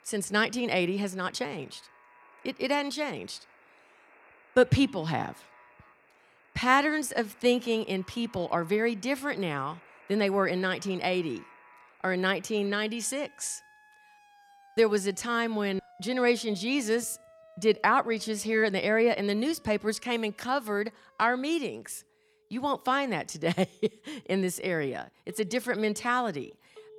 since 1980 has not changed. It, it hadn't changed. But people have. Patterns of thinking in people are very different now than they were in 1980 or in 1996. There was a time when Generation Jesus did outreaches here in the area and the newspapers came and covered our meetings you won't find that today in this area it's a different mentality